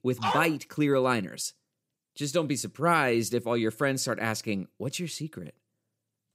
with bite clear aligners just don't be surprised if all your friends start asking what's your secret